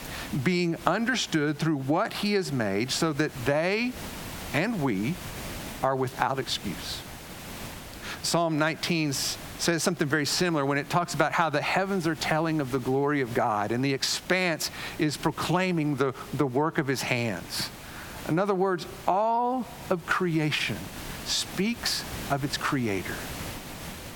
being understood through what he has made, so that they and we are without excuse. psalm 19. Says something very similar when it talks about how the heavens are telling of the glory of God and the expanse is proclaiming the, the work of his hands. In other words, all of creation speaks of its creator.